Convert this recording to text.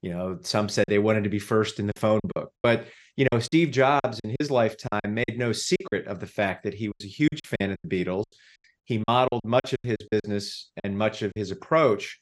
you know some said they wanted to be first in the phone book but you know steve jobs in his lifetime made no secret of the fact that he was a huge fan of the beatles he modeled much of his business and much of his approach uh,